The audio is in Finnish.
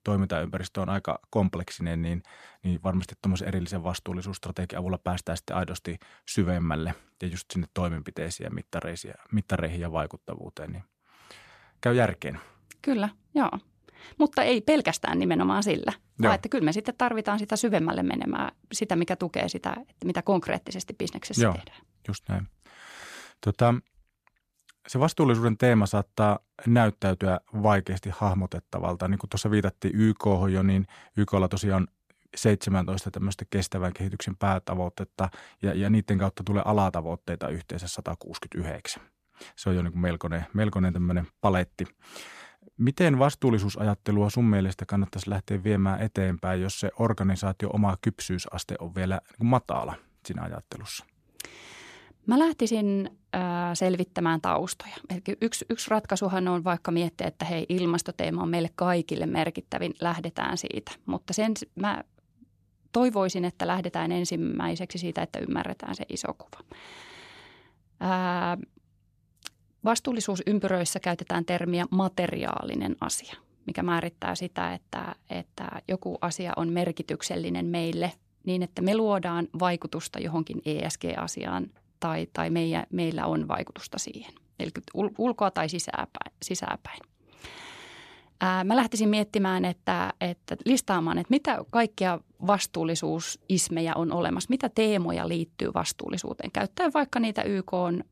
toimintaympäristö on aika kompleksinen, niin, niin varmasti tuommoisen erillisen vastuullisuusstrategian avulla päästään sitten aidosti syvemmälle ja just sinne toimenpiteisiin ja mittareihin ja vaikuttavuuteen, niin käy järkeen. Kyllä, joo. Mutta ei pelkästään nimenomaan sillä, joo. vaan että kyllä me sitten tarvitaan sitä syvemmälle menemään, sitä mikä tukee sitä, että mitä konkreettisesti bisneksessä joo, tehdään. just näin. Tuota, se vastuullisuuden teema saattaa näyttäytyä vaikeasti hahmotettavalta. Niin kuin tuossa viitattiin YK jo, niin YK on tosiaan 17 tämmöistä kestävän kehityksen päätavoitetta ja, ja niiden kautta tulee alatavoitteita yhteensä 169. Se on jo niin melkoinen, melkoinen tämmöinen paletti. Miten vastuullisuusajattelua sun mielestä kannattaisi lähteä viemään eteenpäin, jos se organisaatio omaa kypsyysaste on vielä niin matala siinä ajattelussa? Mä lähtisin äh, selvittämään taustoja. Yksi, yksi ratkaisuhan on vaikka miettiä, että hei, ilmastoteema on meille kaikille merkittävin, lähdetään siitä. Mutta sen, mä toivoisin, että lähdetään ensimmäiseksi siitä, että ymmärretään se iso kuva. Äh, Vastuullisuusympyröissä käytetään termiä materiaalinen asia, mikä määrittää sitä, että, että joku asia on merkityksellinen meille, niin että me luodaan vaikutusta johonkin ESG-asiaan tai, tai meidän, meillä on vaikutusta siihen. Eli ulkoa tai sisääpäin. Mä lähtisin miettimään, että, että listaamaan, että mitä kaikkia vastuullisuusismejä on olemassa. Mitä teemoja liittyy vastuullisuuteen? Käyttäen vaikka niitä YK